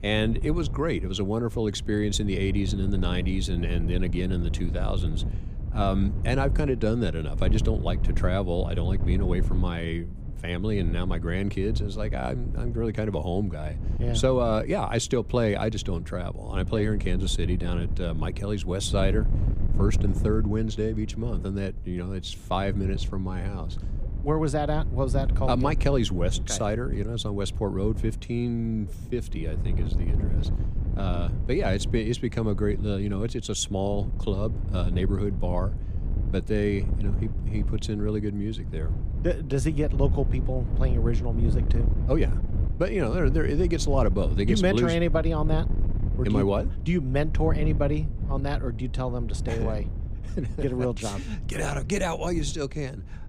And it was great. It was a wonderful experience in the eighties and in the nineties and, and then again in the two thousands. Um, and I've kind of done that enough. I just don't like to travel. I don't like being away from my family and now my grandkids. It's like I'm I'm really kind of a home guy. Yeah. So, uh, yeah, I still play. I just don't travel. And I play okay. here in Kansas City down at uh, Mike Kelly's West Sider, first and third Wednesday of each month. And that, you know, it's five minutes from my house. Where was that at? What Was that called? Uh, Mike Kelly's West okay. Sider. You know, it's on Westport Road, 1550, I think, is the address. Uh, but yeah it's be, it's become a great uh, you know it's it's a small club a uh, neighborhood bar but they you know he he puts in really good music there does he get local people playing original music too oh yeah but you know they're, they're, they gets a lot of both they get do you mentor blues. anybody on that or am I you, what do you mentor anybody on that or do you tell them to stay away get a real job get out of get out while you still can